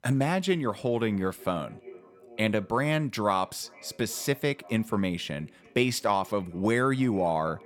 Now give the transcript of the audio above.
Imagine you're holding your phone and a brand drops specific information based off of where you are,